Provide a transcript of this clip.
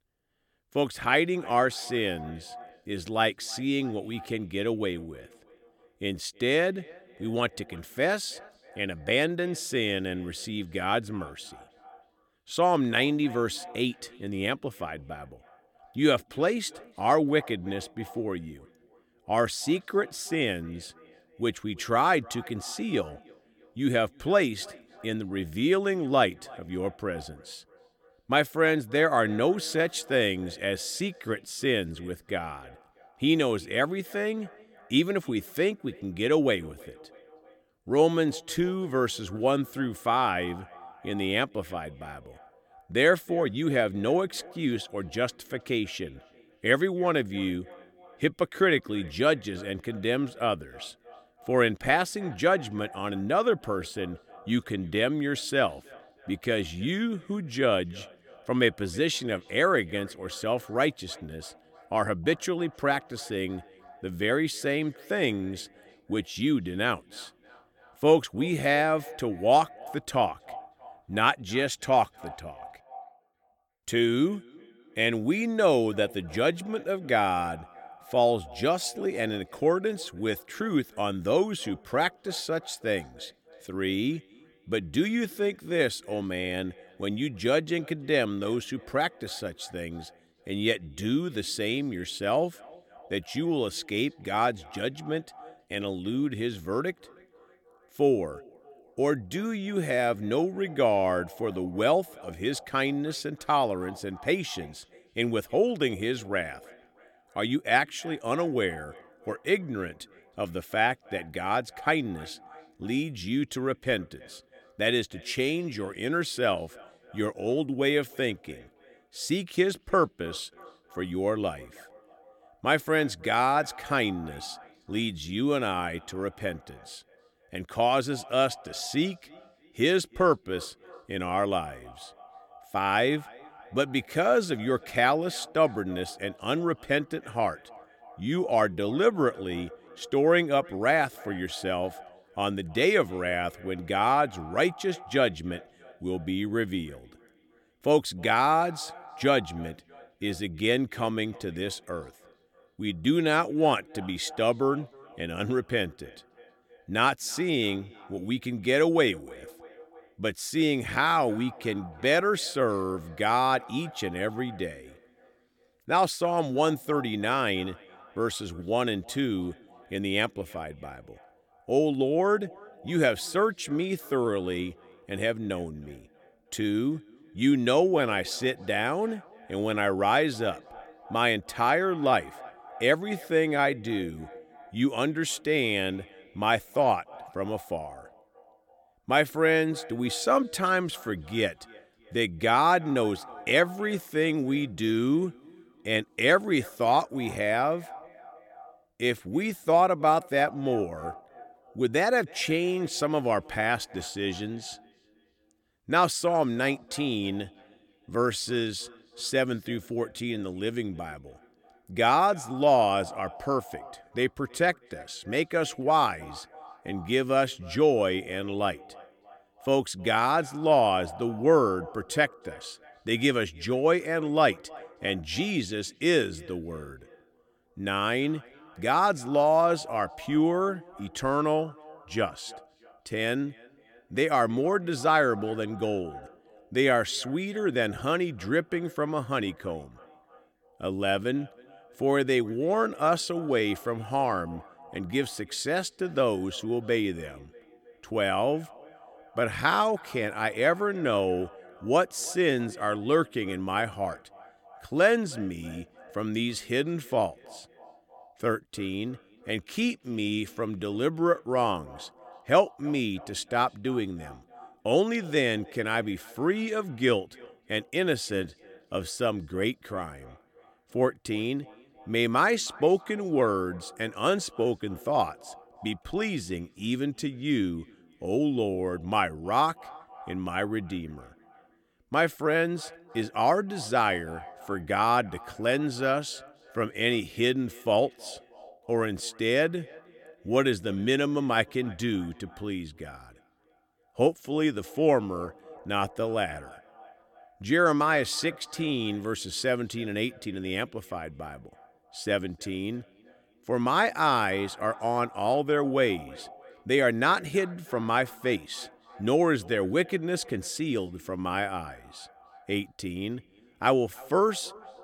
Folks, hiding our sins is like seeing what we can get away with. Instead, we want to confess and abandon sin and receive God's mercy. Psalm 90, verse 8 in the Amplified Bible You have placed our wickedness before you, our secret sins. Which we tried to conceal, you have placed in the revealing light of your presence. My friends, there are no such things as secret sins with God. He knows everything, even if we think we can get away with it. Romans 2 verses 1 through 5 in the Amplified Bible. Therefore, you have no excuse or justification. Every one of you hypocritically judges and condemns others. For in passing judgment on another person, you condemn yourself, because you who judge from a position of arrogance or self righteousness are habitually practicing the very same things which you denounce. Folks, we have to walk the talk, not just talk the talk. 2. And we know that the judgment of God. Falls justly and in accordance with truth on those who practice such things. 3. But do you think this, O oh man, when you judge and condemn those who practice such things, and yet do the same yourself, that you will escape God's judgment and elude his verdict? 4. Or do you have no regard for the wealth of his kindness and tolerance and patience in withholding his wrath? are you actually unaware or ignorant of the fact that god's kindness leads you to repentance that is to change your inner self your old way of thinking seek his purpose for your life my friends god's kindness leads you and i to repentance and causes us to seek his purpose in our lives 5 but because of your callous stubbornness and unrepentant heart, you are deliberately storing up wrath for yourself on the day of wrath when God's righteous judgment will be revealed. Folks, God's judgment is again coming to this earth. We do not want to be stubborn and unrepentant, not seeing what we can get away with. But seeing how we can better serve God each and every day. Now, Psalm 139, verses 1 and 2 in the Amplified Bible. O Lord, you have searched me thoroughly and have known me. Two, you know when I sit down and when I rise up. My entire life, everything I do, you understand my thought from afar. My friends, do we sometimes forget that God knows everything we do and every thought we have? If we thought about that more, would that have changed some of our past decisions? Now, Psalm 19, verses 7 through 14 in the Living Bible God's laws are perfect, they protect us, make us wise. And give us joy and light. Folks, God's laws, the Word, protect us. They give us joy and light, and Jesus is the Word. 9. God's laws are pure, eternal, just. 10. They are more desirable than gold, they are sweeter than honey dripping from a honeycomb. 11. For they warn us away from harm. And give success to those who obey them. Twelve. But how can I ever know what sins are lurking in my heart? Cleanse me from these hidden faults. Thirteen. And keep me from deliberate wrongs. Help me to stop doing them. Only then can I be free of guilt and innocent of some great crime. Fourteen. May my spoken words and unspoken thoughts be pleasing even to you, O Lord, my rock and my redeemer. My friends, is our desire for God to cleanse us from any hidden faults? Or instead, what is the minimum I can do to please God? Hopefully, the former, not the latter. Jeremiah 16, verses 17 and 18 in the Amplified Bible. 17 For my eyes are on all their ways they are not hid from my face nor is their wickedness concealed from my eyes 18 I will first